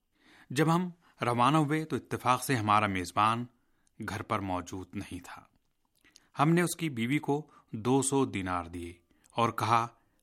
جب ہم روانہ ہوئے تو اتفاق سے ہمارا میزبان گھر پر موجود نہیں تھا ہم نے اس کی بیوی بی کو دو سو دینار دیے اور کہا